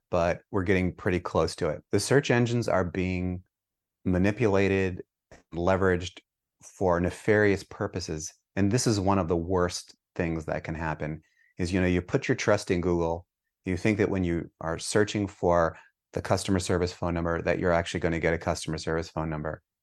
but we're getting pretty close to it. The search engines are being manipulated leveraged for nefarious purposes and this is one of the worst things that can happen is you know you put your trust in Google you think that when you are searching for the customer service phone number that you're actually going to get a customer service phone number